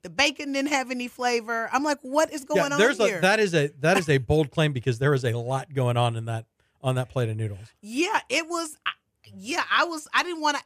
the bacon didn't have any flavor. I'm like, what is going yeah, there's on a, here? That is a that is a bold claim because there is a lot going on in that on that plate of noodles. Yeah, it was. I, yeah, I was I didn't